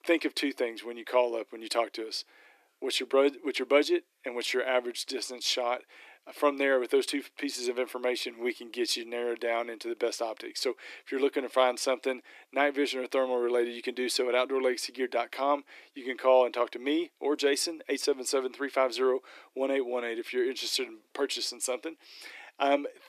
think of two things when you call up when you talk to us what's your br- what's your budget and what's your average distance shot from there with those two pieces of information we can get you narrowed down into the best optics so if you're looking to find something night vision or thermal related you can do so at outdoorlegacygear.com you can call and talk to me or Jason 877-350-1818 if you're interested in purchasing something um,